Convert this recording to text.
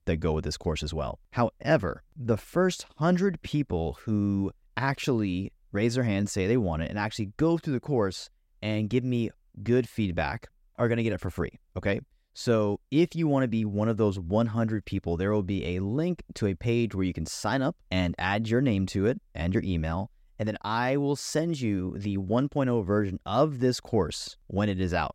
that go with this course as well. However, the first hundred people who actually raise their hand, say they want it, and actually go through the course and give me good feedback are going to get it for free. Okay, so if you want to be one of those one hundred people, there will be a link to a page where you can sign up and add your name to it and your email. And then I will send you the 1.0 version of this course when it is out.